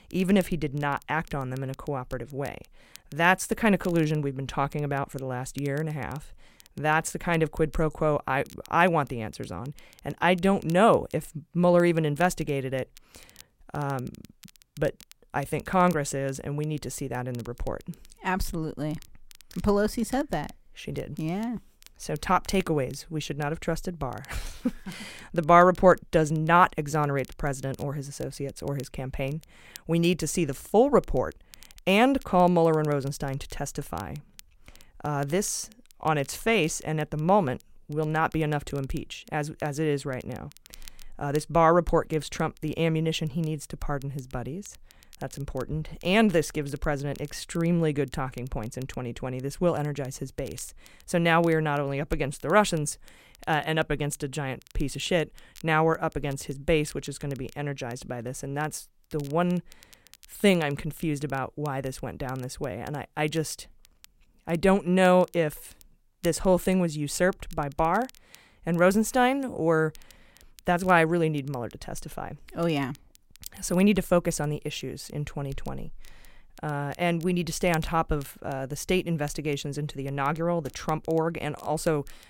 even if he did not act on them in a cooperative way that's the kind of collusion we've been talking about for the last year and a half. That's the kind of quid pro quo I, I want the answers on. And I don't know if Mueller even investigated it, um, but I think Congress is, and we need to see that in the report. Absolutely. Pelosi said that. She did. Yeah. So, top takeaways we should not have trusted Barr. the Barr report does not exonerate the president or his associates or his campaign. We need to see the full report. And call Mueller and Rosenstein to testify. Uh, this, on its face and at the moment, will not be enough to impeach, as as it is right now. Uh, this bar report gives Trump the ammunition he needs to pardon his buddies. That's important. And this gives the president extremely good talking points in 2020. This will energize his base. So now we are not only up against the Russians uh, and up against a giant piece of shit. Now we're up against his base, which is going to be energized by this. And that's the one. Thing I'm confused about why this went down this way, and I, I just I don't know if this whole thing was usurped by Barr and Rosenstein, or that's why I really need Mueller to testify. Oh yeah, so we need to focus on the issues in 2020, uh, and we need to stay on top of uh, the state investigations into the inaugural, the Trump Org, and also